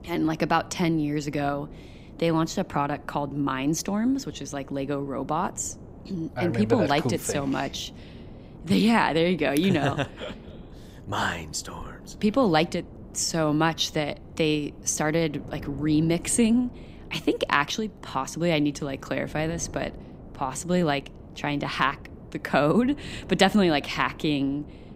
And like about 10 years ago, they launched a product called Mindstorms, which is like Lego robots. And people liked that cool it things. so much, yeah. There you go. You know, mindstorms. People liked it so much that they started like remixing. I think actually, possibly, I need to like clarify this, but possibly like trying to hack the code, but definitely like hacking